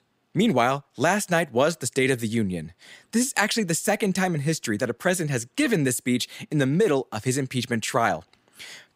Meanwhile, last night was the State of the Union. This is actually the second time in history that a president has given this speech in the middle of his impeachment trial.